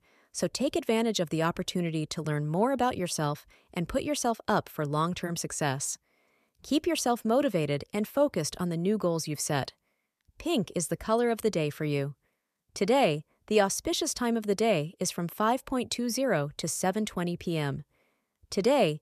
so take advantage of the opportunity to learn more about yourself and put yourself up for long term success. Keep yourself motivated and focused on the new goals you've set. Pink is the color of the day for you. Today, the auspicious time of the day is from 5.20 to 7.20 p.m. Today,